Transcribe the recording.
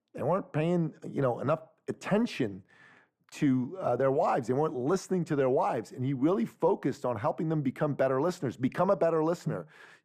they weren't paying you know, enough attention. To uh, their wives. They weren't listening to their wives. And he really focused on helping them become better listeners, become a better listener.